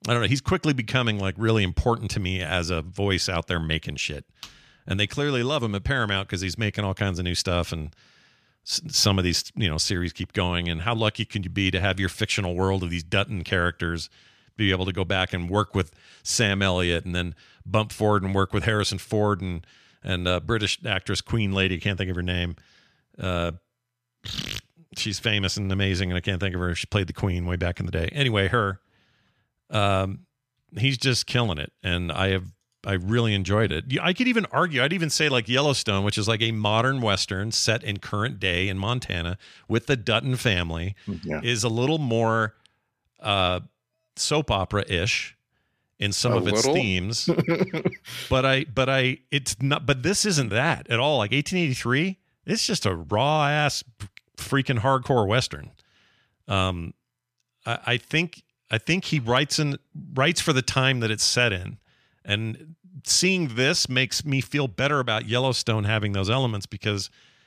I don't know. He's quickly becoming like really important to me as a voice out there making shit. And they clearly love him at Paramount because he's making all kinds of new stuff, and some of these you know series keep going. And how lucky can you be to have your fictional world of these Dutton characters be able to go back and work with Sam Elliott, and then bump forward and work with Harrison Ford and and a British actress Queen Lady. Can't think of her name. Uh, she's famous and amazing, and I can't think of her. She played the Queen way back in the day. Anyway, her, um, he's just killing it, and I have. I really enjoyed it. I could even argue; I'd even say, like Yellowstone, which is like a modern Western set in current day in Montana with the Dutton family, yeah. is a little more uh, soap opera-ish in some a of its little? themes. but I, but I, it's not. But this isn't that at all. Like eighteen eighty-three, it's just a raw ass, freaking hardcore Western. Um, I, I think I think he writes in writes for the time that it's set in and seeing this makes me feel better about Yellowstone having those elements because